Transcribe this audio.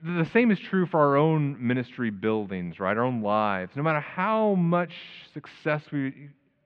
the same is true for our own ministry buildings, right? Our own lives. No matter how much success we